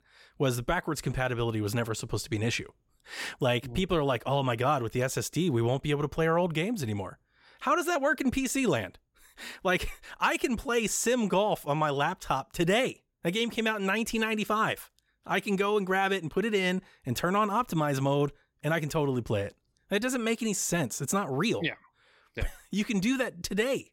was the backwards compatibility was never supposed to be an issue. Like, people are like, oh my god, with the SSD, we won't be able to play our old games anymore. How does that work in PC land? like, I can play Sim Golf on my laptop today. That game came out in 1995. I can go and grab it and put it in and turn on optimize mode. And I can totally play it. It doesn't make any sense. It's not real. Yeah. yeah. you can do that today.